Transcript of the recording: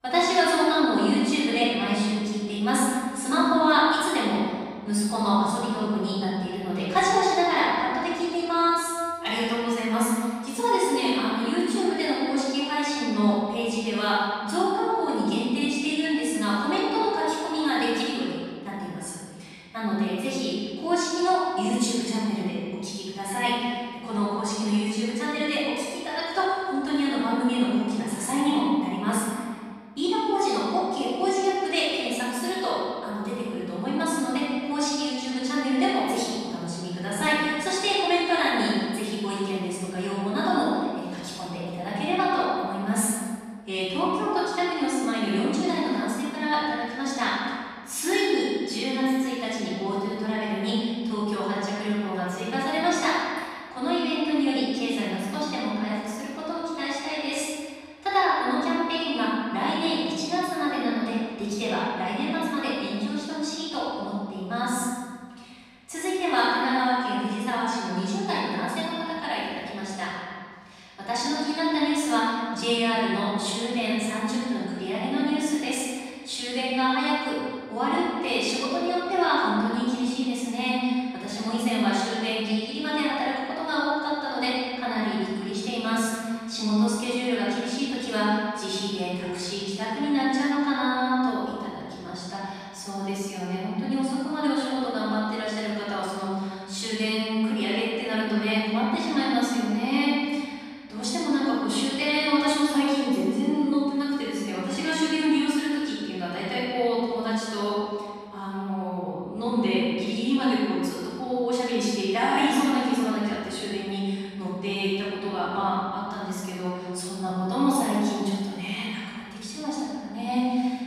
私は増刊号 YouTube で毎週聞いています。スマホはいつでも息子の遊び道具になっているので家事をしながらパッドで聞いています。ありがとうございます。実はですね、あの YouTube での公式配信のページでは増刊号に限定しているんですがコメントの書き込みができるようにご東京都北区にお住まいの40代の男性からいただきました。ついに10月1日に GoTo トラベルに東京発着旅行が追加されました。このイベントにより経済が少しでも回復することを期待したいです。ただ、このキャンペーンが来年1月までなので、できれば来年末まで延長してほしいと思っています。続いては神奈川県藤沢市の20代の男性の方からいただきました。私の気になったニュースは JR の終電30分繰り上げのニュースです。終電が早く終わるって仕事によっては本当に厳しいですね。私も以前は終電ギリギリまで働くことが多かったのでかなりびっくりしています。仕事スケジュールが厳しい時は自費でタクシー帰宅になっちゃうのかなといただきました。そうですよね。本当に遅くまでお仕事頑張ってらっしゃる方はその終電繰り上げってなるとね、困ってしまいますよね。どうしてもなんかこう終電、私も最近全然乗ってなくてですね、私が終電を利用するときっていうのはたいこう友達とあのー、飲んでギリギリまでこうずっとこうおしゃべりしていて、ああ、急がなきゃ急がなきゃって終電に乗っていたことがまああったんですけど、そんなことも最近ちょっとね、なくなってきちゃいましたからね